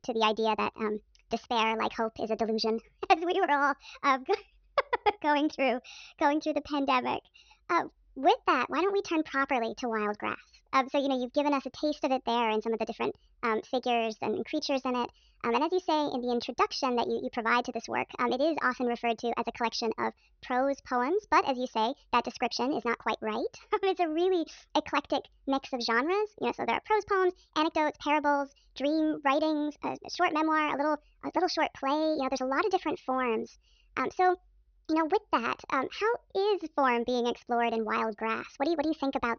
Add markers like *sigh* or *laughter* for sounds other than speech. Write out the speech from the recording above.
to the idea that um, despair, like hope, is a delusion. As we were all um, going. *laughs* going through, going through the pandemic. Uh, with that, why don't we turn properly to wild grass? Uh, so you know, you've given us a taste of it there in some of the different um, figures and creatures in it. Um, and as you say in the introduction that you you provide to this work, um, it is often referred to as a collection of, prose poems but as you say that description is not quite right *laughs* it's a really eclectic mix of genres you know so there are prose poems anecdotes parables dream writings a short memoir a little a little short play you know there's a lot of different forms um, so you know with that um, how is form being explored in wild grass what do you what do you think about